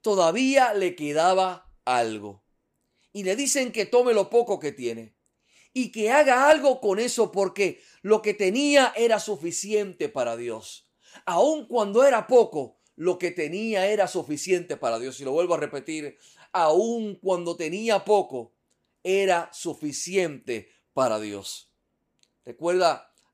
Todavía le quedaba algo. Y le dicen que tome lo poco que tiene. Y que haga algo con eso. Porque lo que tenía era suficiente para Dios. Aun cuando era poco, lo que tenía era suficiente para Dios. Y lo vuelvo a repetir: Aun cuando tenía poco, era suficiente para Dios. Recuerda